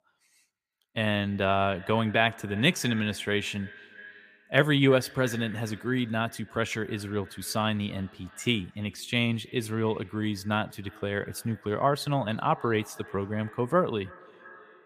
And uh, going back to the Nixon administration, every US president has agreed not to pressure Israel to sign the NPT. In exchange, Israel agrees not to declare its nuclear arsenal and operates the program covertly.